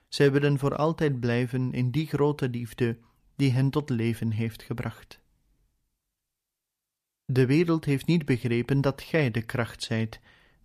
Zij willen voor altijd blijven in die grote liefde, die hen tot leven heeft gebracht. De wereld heeft niet begrepen dat Gij de kracht zijt,